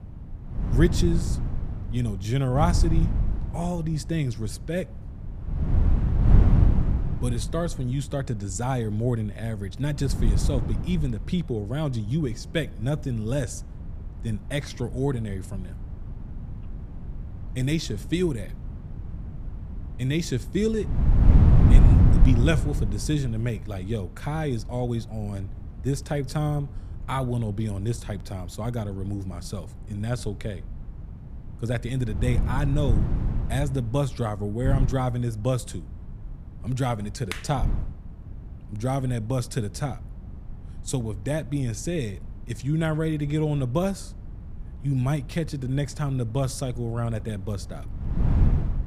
riches, you know, generosity, all these things, respect. But it starts when you start to desire more than average, not just for yourself, but even the people around you. You expect nothing less than extraordinary from them. And they should feel that. And they should feel it and be left with a decision to make. Like, yo, Kai is always on this type of time. I want to be on this type of time. So I gotta remove myself. And that's okay. Cause at the end of the day, I know as the bus driver where I'm driving this bus to. I'm driving it to the top. I'm driving that bus to the top. So, with that being said, if you're not ready to get on the bus, you might catch it the next time the bus cycle around at that bus stop.